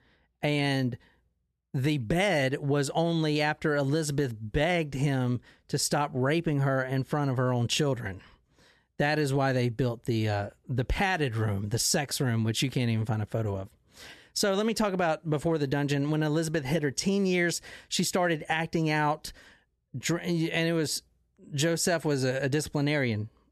and the bed was only after Elizabeth begged him to stop raping her in front of her own children. That is why they built the uh, the padded room, the sex room, which you can't even find a photo of. So let me talk about before the dungeon. When Elizabeth hit her teen years, she started acting out, and it was Joseph was a disciplinarian.